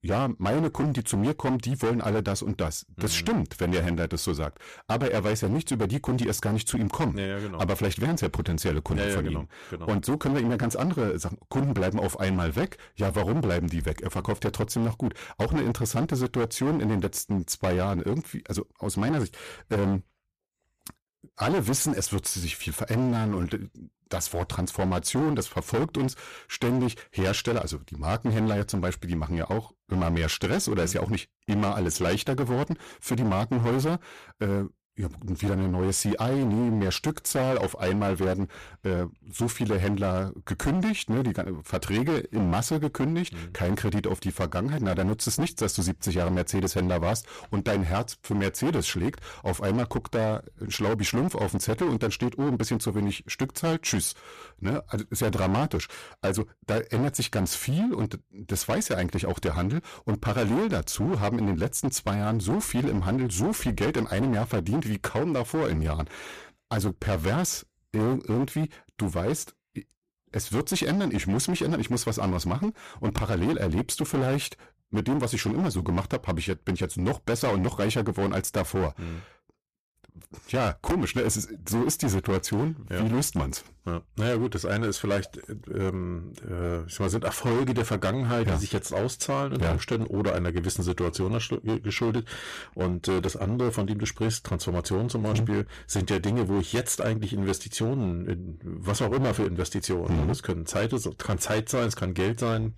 ja, meine Kunden, die zu mir kommen, die wollen alle das und das. Das mhm. stimmt, wenn der Händler das so sagt. Aber er weiß ja nichts über die Kunden, die erst gar nicht zu ihm kommen. Ja, ja, genau. Aber vielleicht wären es ja potenzielle Kunden ja, ja, von genau, ihm. Genau. Und so können wir ihm ja ganz andere Sachen. Kunden bleiben auf einmal weg. Ja, warum bleiben die weg? Er verkauft ja trotzdem noch gut. Auch eine interessante Situation in den letzten zwei Jahren irgendwie. Also, aus meiner Sicht, ähm, alle wissen, es wird sich viel verändern und, das Wort Transformation, das verfolgt uns ständig. Hersteller, also die Markenhändler ja zum Beispiel, die machen ja auch immer mehr Stress oder ist ja auch nicht immer alles leichter geworden für die Markenhäuser. Ja, wieder eine neue CI, nee, mehr Stückzahl. Auf einmal werden äh, so viele Händler gekündigt, ne, die äh, Verträge in Masse gekündigt. Mhm. Kein Kredit auf die Vergangenheit. Na, da nützt es nichts, dass du 70 Jahre Mercedes-Händler warst und dein Herz für Mercedes schlägt. Auf einmal guckt da ein Schlaubi Schlumpf auf den Zettel und dann steht, oben oh, ein bisschen zu wenig Stückzahl. Tschüss. Ne? Also ist ja dramatisch. Also da ändert sich ganz viel und das weiß ja eigentlich auch der Handel. Und parallel dazu haben in den letzten zwei Jahren so viel im Handel, so viel Geld in einem Jahr verdient, wie kaum davor in Jahren. Also pervers ir- irgendwie. Du weißt, es wird sich ändern. Ich muss mich ändern. Ich muss was anderes machen. Und parallel erlebst du vielleicht mit dem, was ich schon immer so gemacht habe, hab bin ich jetzt noch besser und noch reicher geworden als davor. Hm. Ja, komisch. Ne? Es ist, so ist die Situation. Ja. Wie löst man es? Naja gut. Das eine ist vielleicht, ähm, äh, ich sag mal, sind Erfolge der Vergangenheit, ja. die sich jetzt auszahlen in ja. Umständen oder einer gewissen Situation geschuldet. Und äh, das andere, von dem du sprichst, Transformation zum Beispiel, hm. sind ja Dinge, wo ich jetzt eigentlich Investitionen, in, was auch immer für Investitionen, hm. es ne? können Zeit das kann Zeit sein, es kann Geld sein,